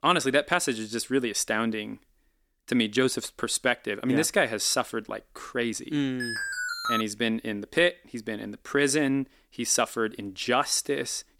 honestly that passage is just really astounding to me, Joseph's perspective. I mean, yeah. this guy has suffered like crazy, mm. and he's been in the pit. He's been in the prison. He suffered injustice.